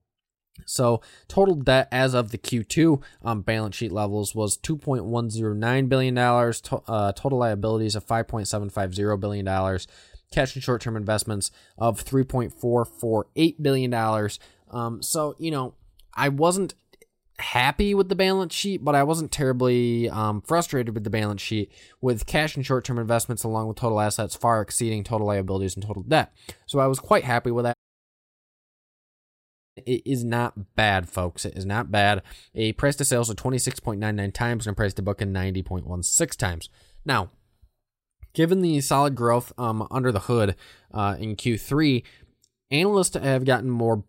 So, total debt as of the Q2 um, balance sheet levels was $2.109 billion, to- uh, total liabilities of $5.750 billion, cash and short term investments of $3.448 billion. Um, so, you know, I wasn't. Happy with the balance sheet, but I wasn't terribly um, frustrated with the balance sheet with cash and short term investments along with total assets far exceeding total liabilities and total debt. So I was quite happy with that. valuation, it is not bad, folks. It is not bad. A price to sales of 26.99 times and a price to book in 90.16 times. Now, given the solid growth um, under the hood uh, in Q3. Analysts have gotten more